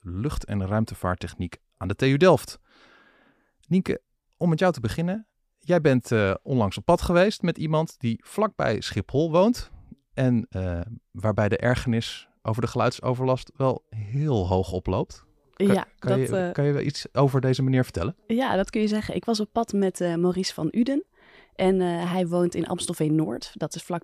Lucht- en Ruimtevaarttechniek aan de TU Delft. Nienke, om met jou te beginnen. Jij bent uh, onlangs op pad geweest met iemand die vlakbij Schiphol woont en uh, waarbij de ergernis over de geluidsoverlast wel heel hoog oploopt. K- ja, kan, dat, je, uh, kan je wel iets over deze meneer vertellen? Ja, dat kun je zeggen. Ik was op pad met uh, Maurice van Uden. En uh, hij woont in Amstelveen Noord. Dat is